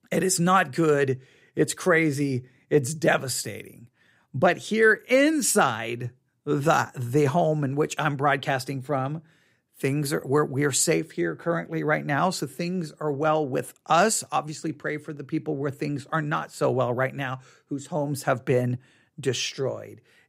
it is not good it's crazy it's devastating but here inside the the home in which I'm broadcasting from things are where we are safe here currently right now so things are well with us obviously pray for the people where things are not so well right now whose homes have been destroyed